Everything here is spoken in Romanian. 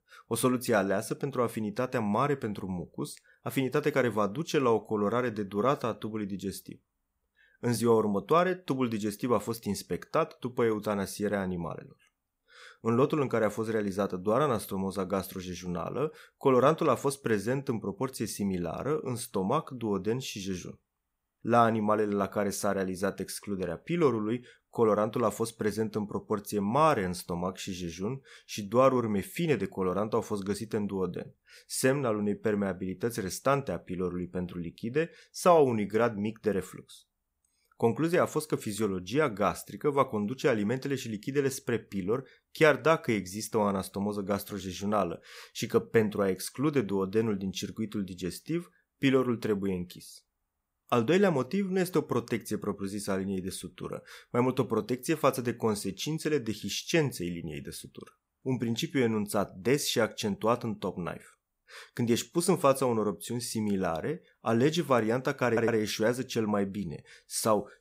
o soluție aleasă pentru afinitatea mare pentru mucus, afinitate care va duce la o colorare de durată a tubului digestiv. În ziua următoare, tubul digestiv a fost inspectat după eutanasierea animalelor. În lotul în care a fost realizată doar anastromoza gastrojejunală, colorantul a fost prezent în proporție similară în stomac, duoden și jejun. La animalele la care s-a realizat excluderea pilorului, colorantul a fost prezent în proporție mare în stomac și jejun și doar urme fine de colorant au fost găsite în duoden, semn al unei permeabilități restante a pilorului pentru lichide sau a unui grad mic de reflux. Concluzia a fost că fiziologia gastrică va conduce alimentele și lichidele spre pilor chiar dacă există o anastomoză gastrojejunală și că pentru a exclude duodenul din circuitul digestiv, pilorul trebuie închis. Al doilea motiv nu este o protecție propriu-zisă a liniei de sutură, mai mult o protecție față de consecințele dehiscenței liniei de sutură. Un principiu enunțat des și accentuat în Top Knife. Când ești pus în fața unor opțiuni similare, alege varianta care eșuează cel mai bine sau